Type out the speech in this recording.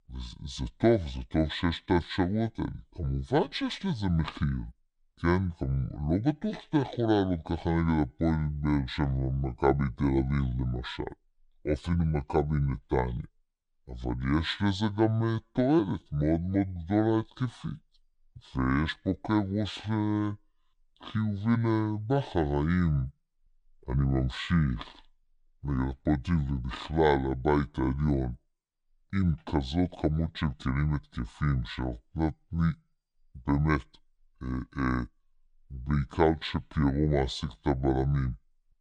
זה טוב, זה טוב שיש את האפשרויות האלה. כמובן שיש לזה מחיר, כן? כמו, לא בטוח שאתה יכול לעלות ככה נגד הפועל באר שבע ומכבי תל אביב למשל, או אפילו מכבי נתניה. אבל יש לזה גם תועלת מאוד מאוד גדולה התקפית. ויש פה כאב ראש חיובי לבכר. האם אני ממשיך נגד הפועל באר ובכלל הבית העליון, עם כזאת כמות של כלים התקפיים, שבאמת, ובעיקר כשפיירו מעסיק את הבלמים,